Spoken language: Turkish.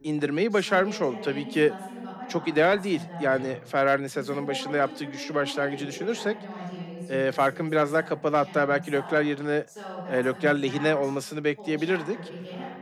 indirmeyi başarmış oldu. Tabii ki çok ideal değil yani Ferrari'nin sezonun başında yaptığı güçlü başlangıcı düşünürsek e, farkın biraz daha kapalı. Hatta belki lökler yerine e, lökler lehine olmasını bekleyebilirdik